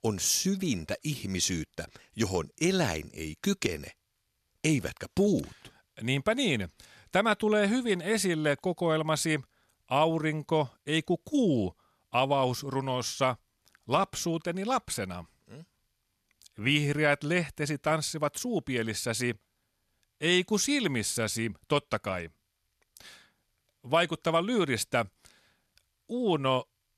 on syvintä ihmisyyttä, johon eläin ei kykene, eivätkä puut. Niinpä niin. Tämä tulee hyvin esille kokoelmasi Aurinko, ei ku kuu, avausrunossa lapsuuteni lapsena. Vihreät lehtesi tanssivat suupielissäsi, ei ku silmissäsi, totta kai. Vaikuttava lyyristä. Uuno,